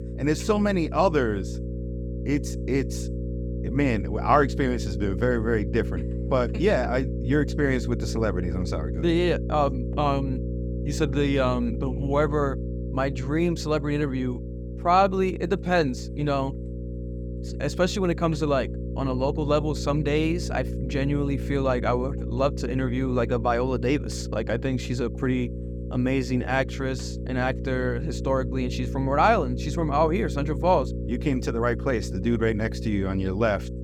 And there's so many others. It's it's man. Our experience has been very very different. But yeah, I your experience with the celebrities. I'm sorry. Yeah. Um, um. You said the um the whoever my dream celebrity interview probably it depends. You know, especially when it comes to like on a local level. Some days I f- genuinely feel like I would love to interview like a Viola Davis. Like I think she's a pretty. Amazing actress and actor historically, and she's from Rhode Island. She's from out here, Central Falls. You came to the right place. The dude right next to you on your left